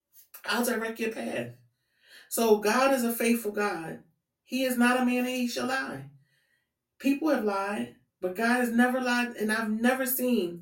I'll direct your path." So God is a faithful God. He is not a man that he shall lie people have lied but god has never lied and i've never seen